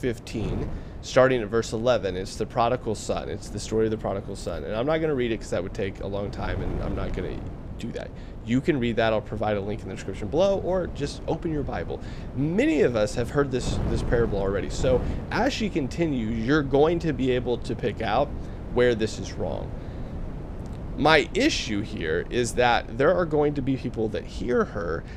15 Starting at verse 11, it's the prodigal son. It's the story of the prodigal son. And I'm not going to read it because that would take a long time and I'm not going to do that. You can read that. I'll provide a link in the description below or just open your Bible. Many of us have heard this, this parable already. So as she continues, you're going to be able to pick out where this is wrong. My issue here is that there are going to be people that hear her